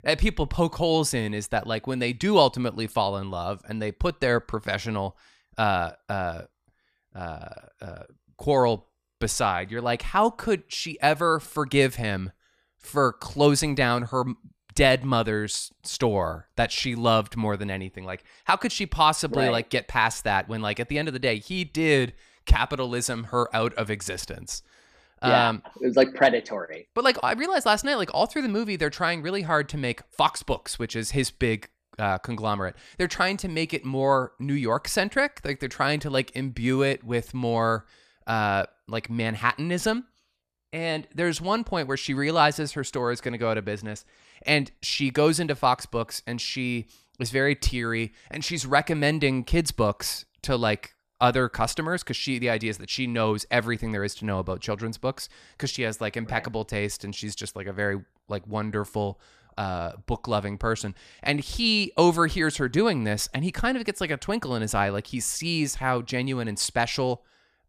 that people poke holes in is that like when they do ultimately fall in love and they put their professional uh uh, uh, uh choral Beside, you're like, how could she ever forgive him for closing down her dead mother's store that she loved more than anything? Like, how could she possibly right. like get past that when like at the end of the day he did capitalism her out of existence? Yeah, um it was like predatory. But like I realized last night, like all through the movie, they're trying really hard to make Fox Books, which is his big uh conglomerate, they're trying to make it more New York centric. Like they're trying to like imbue it with more uh like Manhattanism. And there's one point where she realizes her store is gonna go out of business. And she goes into Fox books and she is very teary and she's recommending kids' books to like other customers because she the idea is that she knows everything there is to know about children's books because she has like impeccable right. taste and she's just like a very like wonderful, uh, book loving person. And he overhears her doing this and he kind of gets like a twinkle in his eye. Like he sees how genuine and special